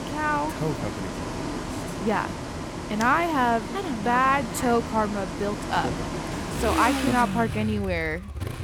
cow. Tow companies are the worst. Yeah and i have I bad tow karma built up so i cannot park anywhere